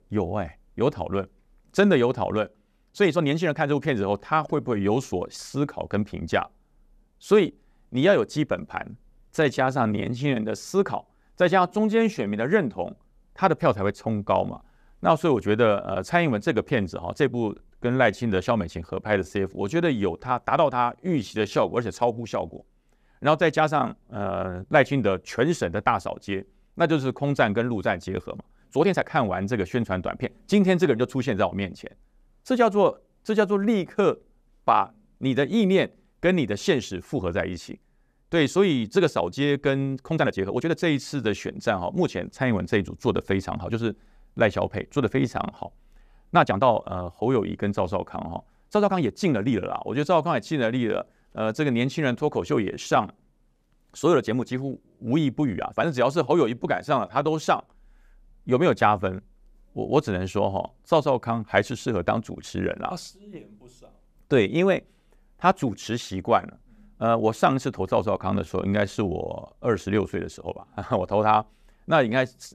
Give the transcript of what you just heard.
？有哎、欸，有讨论，真的有讨论。所以说，年轻人看这部片子后，他会不会有所思考跟评价？所以你要有基本盘，再加上年轻人的思考，再加上中间选民的认同，他的票才会冲高嘛。那所以我觉得，呃，蔡英文这个片子哈，这部跟赖清德、肖美琴合拍的 C F，我觉得有他达到他预期的效果，而且超乎效果。然后再加上，呃，赖清德全省的大扫街。那就是空战跟陆战结合嘛。昨天才看完这个宣传短片，今天这个人就出现在我面前，这叫做这叫做立刻把你的意念跟你的现实复合在一起。对，所以这个扫街跟空战的结合，我觉得这一次的选战哈，目前蔡英文这一组做的非常好，就是赖小佩做的非常好。那讲到呃侯友谊跟赵少康哈，赵少康也尽了力了啦。我觉得赵少康也尽了力了，呃，这个年轻人脱口秀也上，所有的节目几乎。无一不语啊，反正只要是侯友谊不敢上的，他都上。有没有加分？我我只能说哈，赵少康还是适合当主持人啦。他失言不少。对，因为他主持习惯了。呃，我上一次投赵少康的时候，应该是我二十六岁的时候吧 ，我投他。那应该